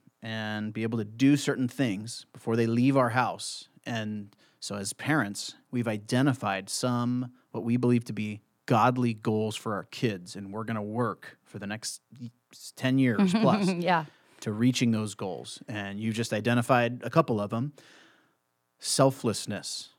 and be able to do certain things before they leave our house. And so, as parents, we've identified some what we believe to be godly goals for our kids, and we're going to work for the next ten years plus yeah. to reaching those goals. And you've just identified a couple of them: selflessness.